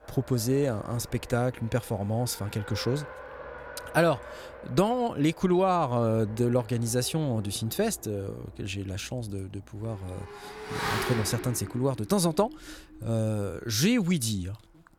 proposer un, un spectacle, une performance, enfin quelque chose. Alors, dans les couloirs euh, de l'organisation euh, du euh, que j'ai la chance de, de pouvoir euh, entrer dans certains de ces couloirs de temps en temps, euh, j'ai ouï dire